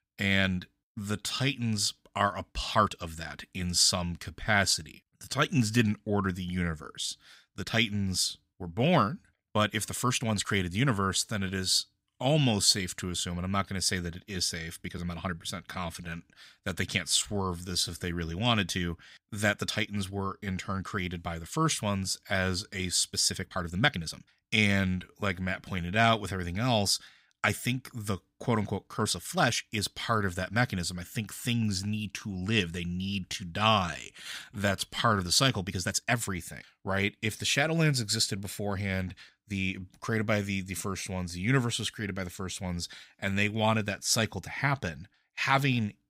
And the titans are a part of that in some capacity. The titans didn't order the universe. The titans were born, but if the first ones created the universe, then it is Almost safe to assume, and I'm not going to say that it is safe because I'm not 100% confident that they can't swerve this if they really wanted to, that the Titans were in turn created by the first ones as a specific part of the mechanism. And like Matt pointed out with everything else, I think the quote unquote curse of flesh is part of that mechanism. I think things need to live, they need to die. That's part of the cycle because that's everything, right? If the Shadowlands existed beforehand, the created by the the first ones. The universe was created by the first ones, and they wanted that cycle to happen. Having